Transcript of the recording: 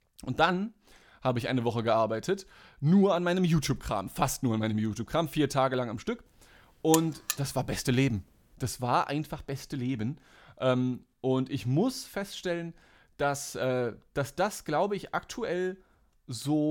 Und dann habe ich eine Woche gearbeitet, nur an meinem YouTube-Kram, fast nur an meinem YouTube-Kram, vier Tage lang am Stück. Und das war beste Leben. Das war einfach beste Leben. Ähm, und ich muss feststellen, dass, äh, dass das glaube ich aktuell so